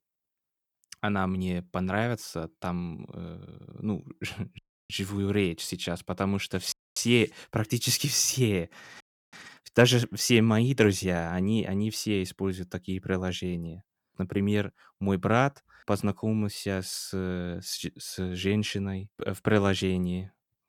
она мне понравится, там э, ну живую речь сейчас, потому что все, практически все, даже все мои друзья, они, они все используют такие приложения. Например, мой брат познакомился с с, с женщиной в приложении,